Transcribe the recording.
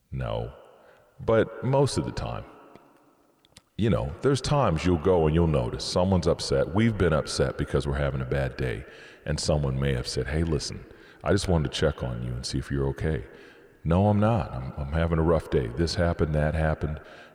no but most of the time you know, there's times you'll go and you'll notice someone's upset. We've been upset because we're having a bad day. And someone may have said, Hey, listen, I just wanted to check on you and see if you're okay. No, I'm not. I'm, I'm having a rough day. This happened, that happened,